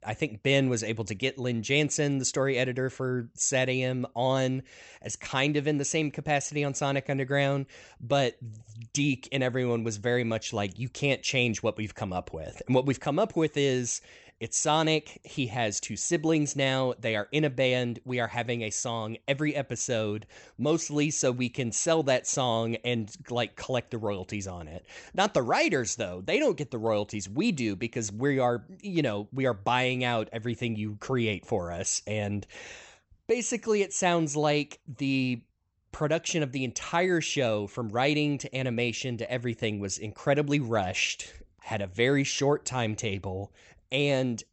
I think Ben was able to get Lynn Jansen, the story editor for SatAM, on as kind of in the same capacity on Sonic Underground, but Deke and everyone was very much like, "You can't change what we've come up with, and what we've come up with is." it's sonic he has two siblings now they are in a band we are having a song every episode mostly so we can sell that song and like collect the royalties on it not the writers though they don't get the royalties we do because we are you know we are buying out everything you create for us and basically it sounds like the production of the entire show from writing to animation to everything was incredibly rushed had a very short timetable and